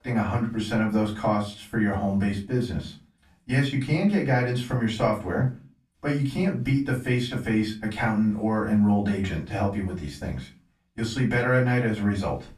100% of those costs for your home based business. Yes, you can get guidance from your software, but you can't beat the face-to-face accountant or enrolled agent to help you with these things. You'll sleep better at night as a result.